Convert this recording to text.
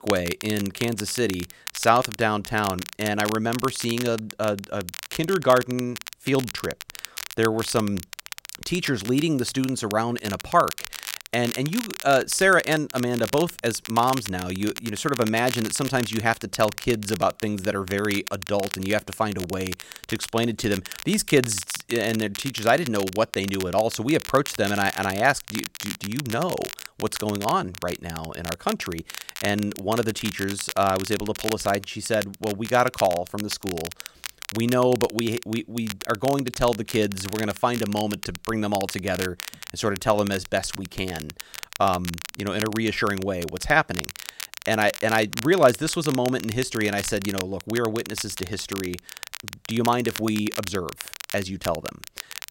in Kansas City, south of downtown. And I remember seeing a, a, a kindergarten field trip. There were some teachers leading the students around in a park. And, and you, uh, Sarah and Amanda, both as moms now, you you know sort of imagine that sometimes you have to tell kids about things that are very adult and you have to find a way to explain it to them. These kids and their teachers, I didn't know what they knew at all. So we approached them and I, and I asked, do you, do, do you know what's going on right now in our country? And one of the teachers I uh, was able to pull aside, and she said, Well, we got a call from the school. We know, but we, we we are going to tell the kids. We're going to find a moment to bring them all together and sort of tell them as best we can, um, you know, in a reassuring way what's happening. And I and I realized this was a moment in history. And I said, you know, look, we are witnesses to history. Do you mind if we observe as you tell them?